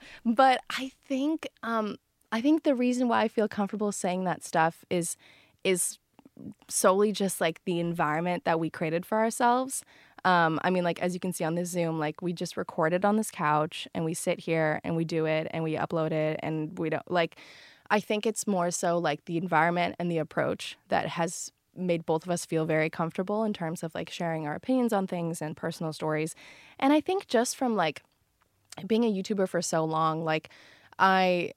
but i think um i think the reason why i feel comfortable saying that stuff is is solely just like the environment that we created for ourselves um, I mean, like as you can see on the Zoom, like we just recorded on this couch and we sit here and we do it and we upload it and we don't. Like, I think it's more so like the environment and the approach that has made both of us feel very comfortable in terms of like sharing our opinions on things and personal stories. And I think just from like being a YouTuber for so long, like I,